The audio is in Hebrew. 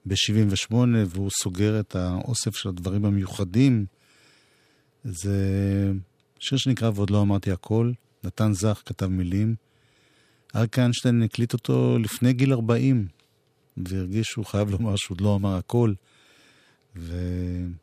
ב-78', והוא סוגר את האוסף של הדברים המיוחדים. זה שיר שנקרא ועוד לא אמרתי הכל, נתן זך כתב מילים. אריק איינשטיין הקליט אותו לפני גיל 40, והרגיש שהוא חייב לומר שהוא לא אמר הכל.